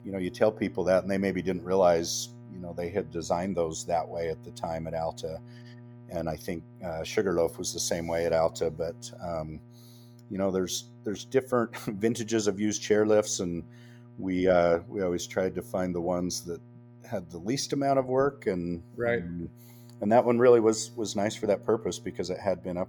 you know, you tell people that, and they maybe didn't realize you know they had designed those that way at the time at Alta, and I think uh, Sugarloaf was the same way at Alta. But um, you know, there's there's different vintages of used chairlifts, and we uh, we always tried to find the ones that had the least amount of work and right. And, and that one really was was nice for that purpose because it had been